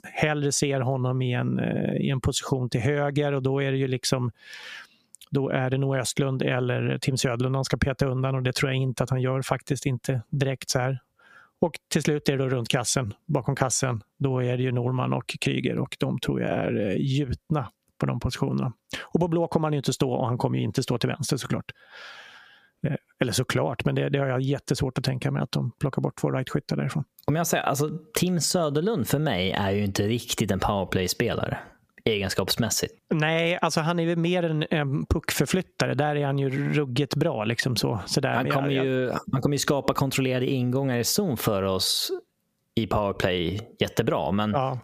hellre ser honom i en, i en position till höger. Och Då är det ju liksom... Då är det nog Östlund eller Tim Söderlund de ska peta undan och det tror jag inte att han gör faktiskt, inte direkt så här. Och till slut är det då runt kassen, bakom kassen, då är det ju Norman och Kryger och de tror jag är gjutna på de positionerna. Och på blå kommer han ju inte stå och han kommer ju inte stå till vänster såklart. Eller såklart, men det, det har jag jättesvårt att tänka mig att de plockar bort två right-skyttar därifrån. Om jag säger, alltså Tim Söderlund för mig är ju inte riktigt en powerplay-spelare. Egenskapsmässigt. Nej, alltså han är ju mer en puckförflyttare. Där är han ju rugget bra liksom så. så där han, kommer är, jag... ju, han kommer ju skapa kontrollerade ingångar i zon för oss i powerplay jättebra. Men ja.